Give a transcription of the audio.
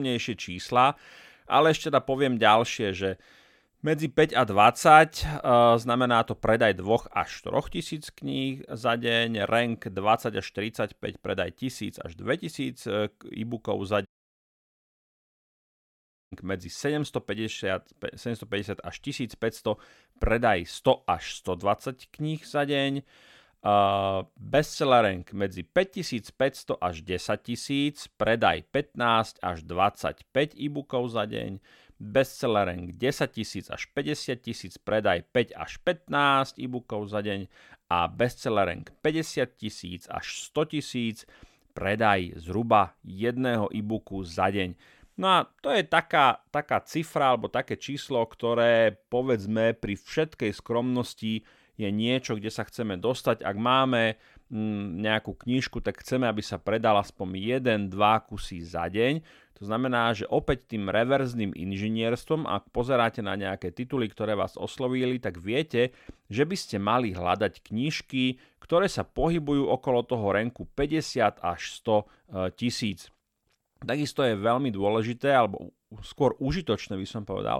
čísla, ale ešte da poviem ďalšie, že medzi 5 a 20 uh, znamená to predaj 2 až 3 tisíc kníh za deň, rank 20 až 35 predaj 1000 až 2000 uh, e-bookov za deň, Rank medzi 750 až 1500 predaj 100 až 120 kníh za deň, bestseller Rank medzi 5500 až 10 tisíc predaj 15 až 25 e-bookov za deň, bestseller Rank 10 tisíc až 50 tisíc predaj 5 až 15 e-bookov za deň a bestseller Rank 50 tisíc až 100 tisíc predaj zhruba jedného e booku za deň. No a to je taká, taká cifra, alebo také číslo, ktoré, povedzme, pri všetkej skromnosti je niečo, kde sa chceme dostať. Ak máme nejakú knižku, tak chceme, aby sa predala aspoň 1 dva kusy za deň. To znamená, že opäť tým reverzným inžinierstvom, ak pozeráte na nejaké tituly, ktoré vás oslovili, tak viete, že by ste mali hľadať knižky, ktoré sa pohybujú okolo toho renku 50 až 100 tisíc. Takisto je veľmi dôležité, alebo skôr užitočné by som povedal,